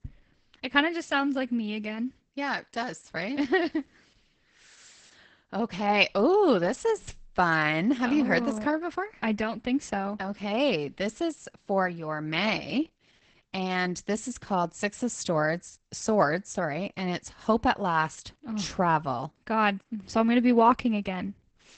It kind of just sounds like me again. Yeah, it does, right? okay. Oh, this is fun. Have oh, you heard this card before? I don't think so. Okay. This is for your May. And this is called Six of Swords. Swords, sorry. And it's Hope at Last oh, Travel. God. So I'm going to be walking again.